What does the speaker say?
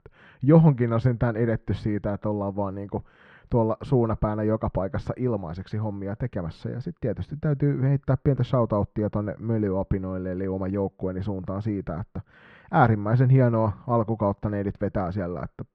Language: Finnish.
johonkin on tämän edetty siitä, että ollaan vaan niin tuolla joka paikassa ilmaiseksi hommia tekemässä. Ja sitten tietysti täytyy heittää pientä shoutouttia tuonne Möly-opinoille, eli oma joukkueeni suuntaan siitä, että äärimmäisen hienoa alkukautta neidit vetää siellä. Että